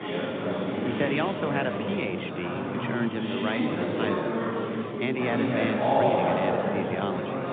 He said he also had a PhD, which earned him the right to the title, and he had advanced training in anesthesiology.